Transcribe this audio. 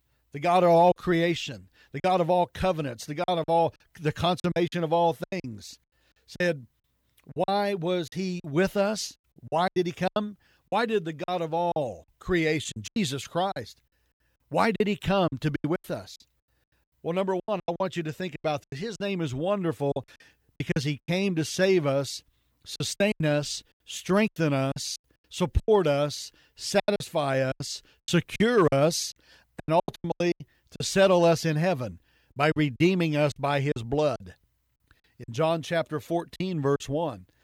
the God of all creation, the God of all covenants, the God of all the consummation of all things said, Why was he with us? Why did he come? Why did the God of all creation, Jesus Christ, why did he come to be with us? Well, number one, I want you to think about this his name is wonderful because he came to save us sustain us strengthen us support us satisfy us secure us and ultimately to settle us in heaven by redeeming us by his blood. in john chapter fourteen verse one